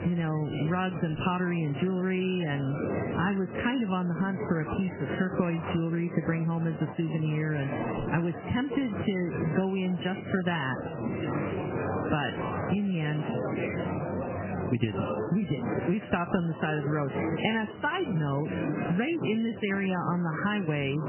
you know rugs and pottery and jewelry and. I was kind of on the hunt for a piece of turquoise jewelry to bring home as a souvenir. And I was tempted to go in just for that. But in the end, we didn't. We didn't. We stopped on the side of the road. And a side note right in this area on the highway